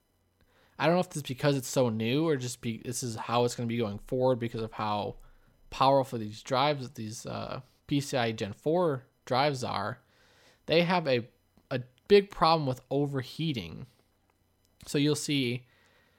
I don't know if this is because it's so new or just be this is how it's going to be going forward because of how powerful these drives, these uh, PCI Gen four drives are. They have a, a big problem with overheating. So you'll see